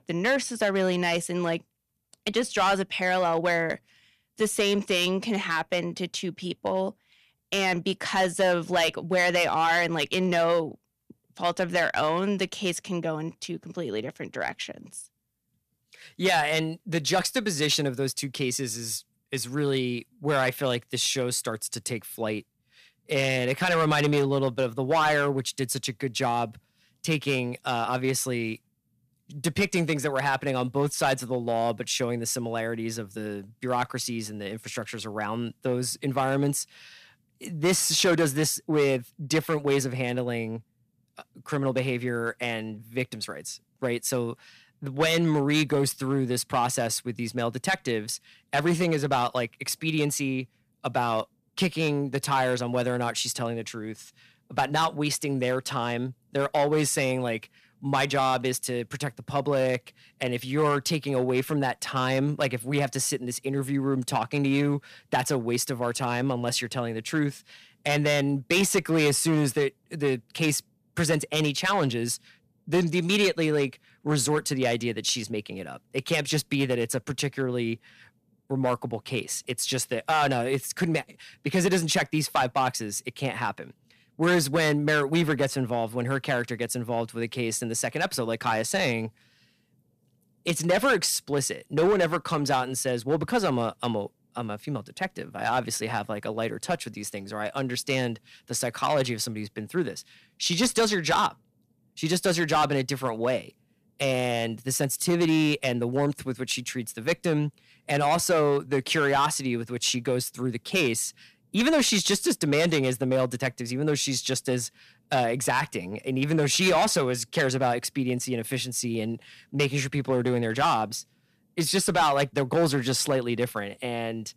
the nurses are really nice and like it just draws a parallel where the same thing can happen to two people, and because of like where they are and like in no fault of their own, the case can go in two completely different directions. Yeah, and the juxtaposition of those two cases is is really where I feel like this show starts to take flight, and it kind of reminded me a little bit of The Wire, which did such a good job taking uh, obviously. Depicting things that were happening on both sides of the law, but showing the similarities of the bureaucracies and the infrastructures around those environments. This show does this with different ways of handling criminal behavior and victims' rights, right? So when Marie goes through this process with these male detectives, everything is about like expediency, about kicking the tires on whether or not she's telling the truth, about not wasting their time. They're always saying, like, my job is to protect the public and if you're taking away from that time like if we have to sit in this interview room talking to you that's a waste of our time unless you're telling the truth and then basically as soon as the, the case presents any challenges then immediately like resort to the idea that she's making it up it can't just be that it's a particularly remarkable case it's just that oh no it couldn't be because it doesn't check these five boxes it can't happen Whereas when Merritt Weaver gets involved, when her character gets involved with a case in the second episode, like Kaya saying, it's never explicit. No one ever comes out and says, Well, because I'm a, I'm a I'm a female detective, I obviously have like a lighter touch with these things, or I understand the psychology of somebody who's been through this. She just does her job. She just does her job in a different way. And the sensitivity and the warmth with which she treats the victim, and also the curiosity with which she goes through the case even though she's just as demanding as the male detectives even though she's just as uh, exacting and even though she also is, cares about expediency and efficiency and making sure people are doing their jobs it's just about like their goals are just slightly different and